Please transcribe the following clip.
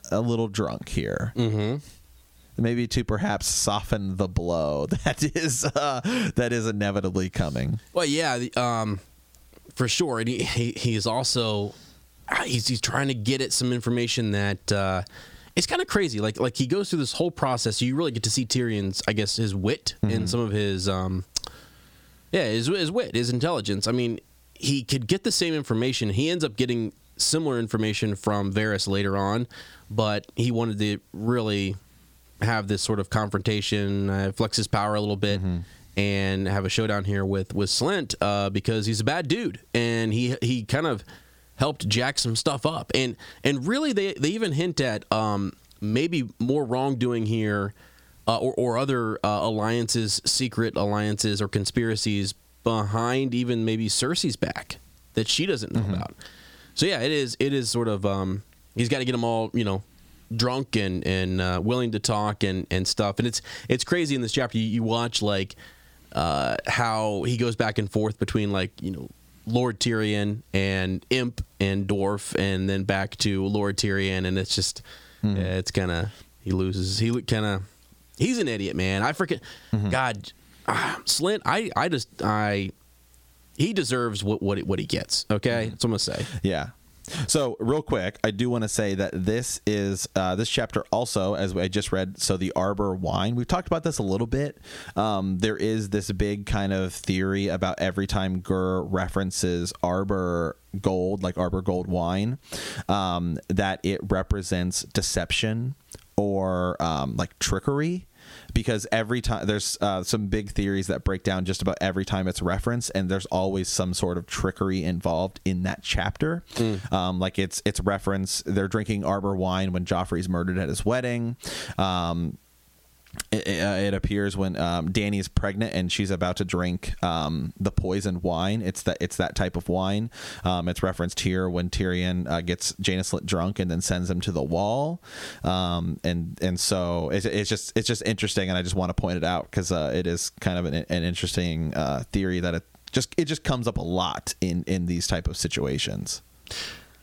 a little drunk here, mm-hmm. maybe to perhaps soften the blow that is—that uh, is inevitably coming. Well, yeah, the, um, for sure, and he—he is he, also. He's he's trying to get at some information that uh, it's kind of crazy. Like like he goes through this whole process. So you really get to see Tyrion's I guess his wit mm-hmm. and some of his um, yeah his his wit his intelligence. I mean he could get the same information. He ends up getting similar information from Varys later on, but he wanted to really have this sort of confrontation, uh, flex his power a little bit, mm-hmm. and have a showdown here with with Slent uh, because he's a bad dude and he he kind of. Helped jack some stuff up, and and really they, they even hint at um, maybe more wrongdoing here, uh, or or other uh, alliances, secret alliances or conspiracies behind even maybe Cersei's back that she doesn't know mm-hmm. about. So yeah, it is it is sort of um, he's got to get them all you know drunk and and uh, willing to talk and, and stuff, and it's it's crazy in this chapter. You, you watch like uh, how he goes back and forth between like you know lord tyrion and imp and dwarf and then back to lord tyrion and it's just mm-hmm. uh, it's kind of he loses he look kind of he's an idiot man i freaking mm-hmm. god uh, slint i i just i he deserves what what, what he gets okay mm-hmm. that's what i'm gonna say yeah so real quick, I do want to say that this is uh, this chapter also, as I just read. So the Arbor wine, we've talked about this a little bit. Um, there is this big kind of theory about every time Ger references Arbor Gold, like Arbor Gold wine, um, that it represents deception or um, like trickery. Because every time there's uh, some big theories that break down just about every time it's referenced, and there's always some sort of trickery involved in that chapter, mm. um, like it's it's reference. They're drinking Arbor wine when Joffrey's murdered at his wedding. Um, it, uh, it appears when um Dany's pregnant and she's about to drink um the poisoned wine. It's that it's that type of wine. Um, it's referenced here when Tyrion uh, gets Januslit drunk and then sends him to the wall. Um, and, and so it's, it's just it's just interesting, and I just want to point it out because uh it is kind of an, an interesting uh theory that it just it just comes up a lot in in these type of situations.